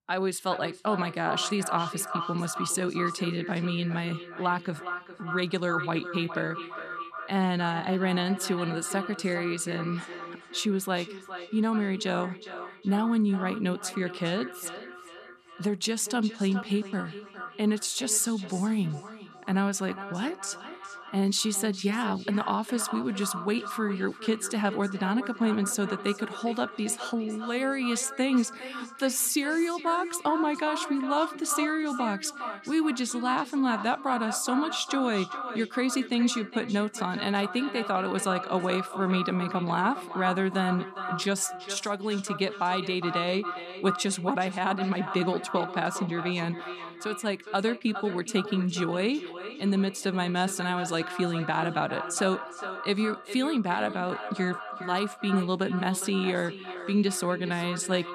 I always felt like, oh my gosh, these office people must be so irritated by me and my lack of regular white paper. And uh, I ran into one of the secretaries and she was like, you know, Mary Jo, now when you write notes for your kids, they're just on plain paper and it's just so boring. And I was like, what? And she said, yeah. In the office, we would just wait for your kids to have orthodontic appointments so that they could hold up these hilarious things. The cereal box. Oh my gosh, we love the cereal box. We would just laugh and laugh. That brought us so much joy. Your crazy things you put notes on. And I think they thought it was like a way for me to make them laugh rather than just struggling to get by day to day with just what I had in my big old 12 passenger van. So it's like other people were taking joy. In the midst of my mess, and I was like feeling bad about it. So, if you're feeling bad about your life being a little bit messy or being disorganized, like